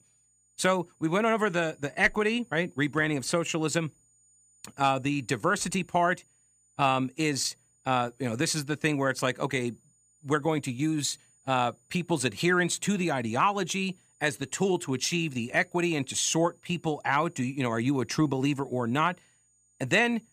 So, we went on over the, the equity, right? Rebranding of socialism. Uh, the diversity part um, is, uh, you know, this is the thing where it's like, okay, we're going to use uh, people's adherence to the ideology as the tool to achieve the equity and to sort people out. Do you, you know, are you a true believer or not? And then,